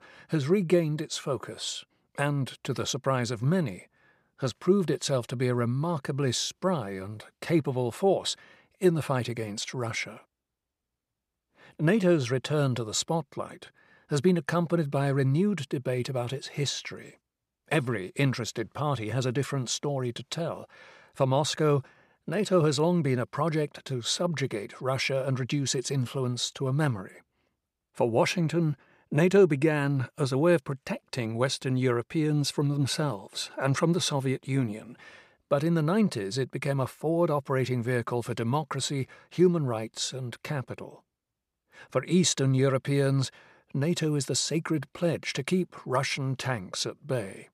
has regained its focus, and to the surprise of many, has proved itself to be a remarkably spry and capable force in the fight against Russia. NATO's return to the spotlight has been accompanied by a renewed debate about its history. Every interested party has a different story to tell. For Moscow, NATO has long been a project to subjugate Russia and reduce its influence to a memory. For Washington, NATO began as a way of protecting Western Europeans from themselves and from the Soviet Union, but in the 90s it became a forward operating vehicle for democracy, human rights, and capital. For Eastern Europeans, NATO is the sacred pledge to keep Russian tanks at bay.